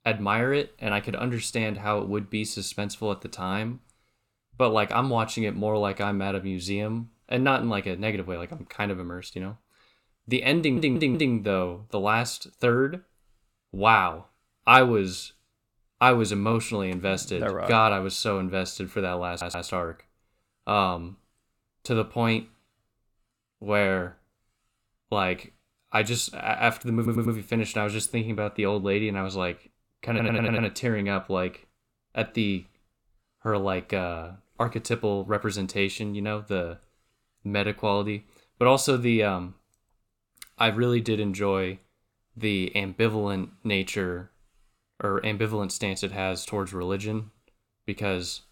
admire it and I could understand how it would be suspenseful at the time but like I'm watching it more like I'm at a museum and not in like a negative way like I'm kind of immersed you know the ending though the last third wow I was I was emotionally invested right. god I was so invested for that last arc um to the point where like I just after the movie finished I was just thinking about the old lady and I was like Kind of tearing up like, at the, her like uh, archetypal representation, you know the meta quality, but also the um, I really did enjoy the ambivalent nature or ambivalent stance it has towards religion, because